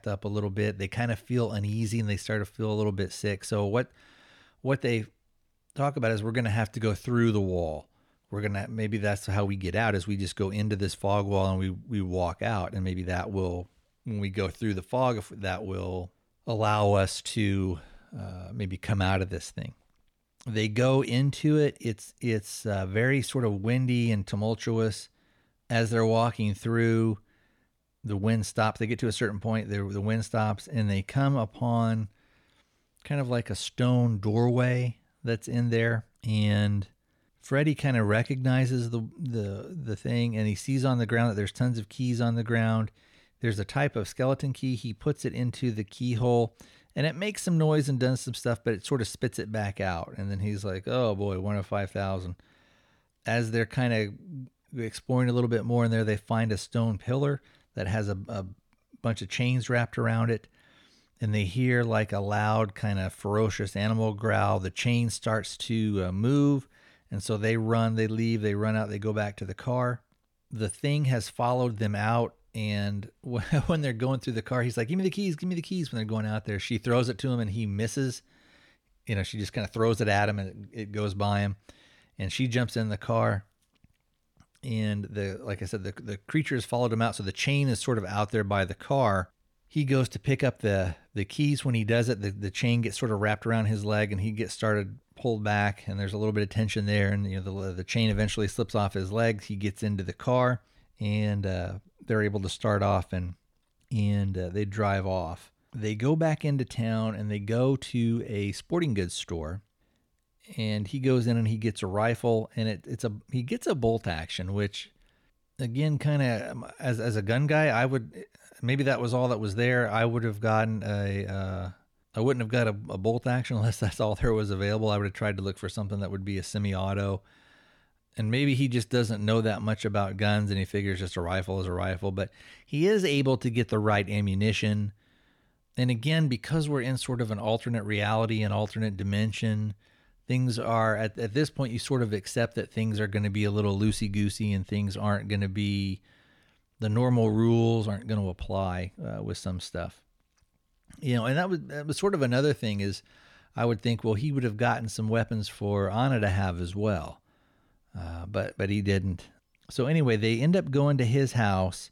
up a little bit, they kind of feel uneasy and they start to feel a little bit sick. So what what they talk about is we're gonna to have to go through the wall. We're gonna maybe that's how we get out is we just go into this fog wall and we we walk out and maybe that will when we go through the fog that will allow us to uh, maybe come out of this thing. They go into it. It's it's uh, very sort of windy and tumultuous as they're walking through. The wind stops. They get to a certain point, the wind stops, and they come upon kind of like a stone doorway that's in there. And Freddy kind of recognizes the, the, the thing and he sees on the ground that there's tons of keys on the ground. There's a type of skeleton key. He puts it into the keyhole. And it makes some noise and does some stuff, but it sort of spits it back out. And then he's like, oh boy, 105,000. As they're kind of exploring a little bit more in there, they find a stone pillar that has a, a bunch of chains wrapped around it. And they hear like a loud, kind of ferocious animal growl. The chain starts to uh, move. And so they run, they leave, they run out, they go back to the car. The thing has followed them out. And when they're going through the car, he's like, give me the keys, give me the keys. When they're going out there, she throws it to him and he misses, you know, she just kind of throws it at him and it, it goes by him and she jumps in the car. And the, like I said, the, the creature has followed him out. So the chain is sort of out there by the car. He goes to pick up the, the keys when he does it, the, the chain gets sort of wrapped around his leg and he gets started pulled back. And there's a little bit of tension there. And you know, the, the chain eventually slips off his legs. He gets into the car and, uh, they're able to start off and and uh, they drive off. They go back into town and they go to a sporting goods store. And he goes in and he gets a rifle. And it, it's a he gets a bolt action, which again, kind of as as a gun guy, I would maybe that was all that was there. I would have gotten a uh, I wouldn't have got a, a bolt action unless that's all there was available. I would have tried to look for something that would be a semi-auto and maybe he just doesn't know that much about guns and he figures just a rifle is a rifle but he is able to get the right ammunition and again because we're in sort of an alternate reality an alternate dimension things are at, at this point you sort of accept that things are going to be a little loosey goosey and things aren't going to be the normal rules aren't going to apply uh, with some stuff you know and that was, that was sort of another thing is i would think well he would have gotten some weapons for Anna to have as well uh, but but he didn't, so anyway, they end up going to his house,